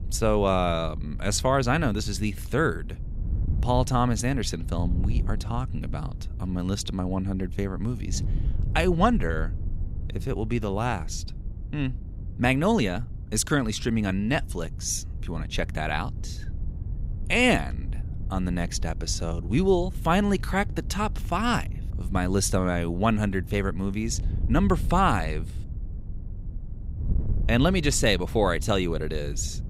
So, um, as far as I know, this is the third Paul Thomas Anderson film we are talking about on my list of my 100 favorite movies. I wonder if it will be the last. Hmm. Magnolia is currently streaming on Netflix, if you want to check that out. And on the next episode, we will finally crack the top five of my list of my 100 favorite movies. Number five and let me just say before i tell you what it is